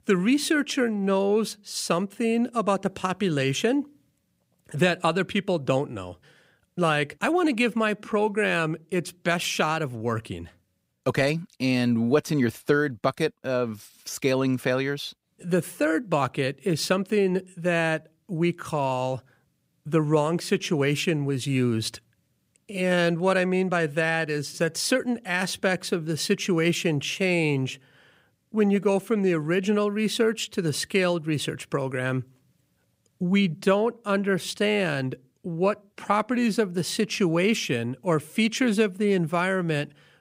the researcher knows something about the population. That other people don't know. Like, I want to give my program its best shot of working. Okay. And what's in your third bucket of scaling failures? The third bucket is something that we call the wrong situation was used. And what I mean by that is that certain aspects of the situation change when you go from the original research to the scaled research program. We don't understand what properties of the situation or features of the environment